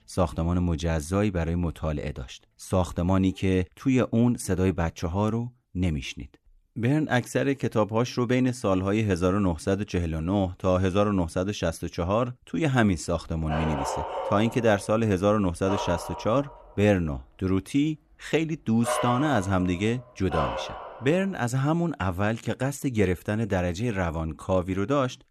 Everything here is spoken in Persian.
ساختمان مجزایی برای مطالعه داشت. ساختمانی که توی اون صدای بچه ها رو نمیشنید. برن اکثر کتابهاش رو بین سالهای 1949 تا 1964 توی همین ساختمان می نویسه تا اینکه در سال 1964 برنو، و دروتی خیلی دوستانه از همدیگه جدا میشه. برن از همون اول که قصد گرفتن درجه روانکاوی رو داشت